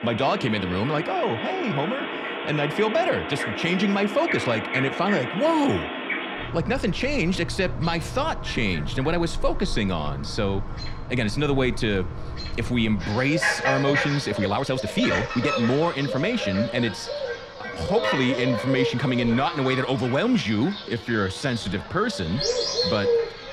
my dog came in the room, like, "Oh, hey, Homer," and I'd feel better. Just changing my focus, like, and it finally, like, whoa, like nothing changed except my thought changed and what I was focusing on. So again, it's another way to, if we embrace our emotions, if we allow ourselves to feel, we get more information, and it's. Hopefully, information coming in not in a way that overwhelms you. If you're a sensitive person, but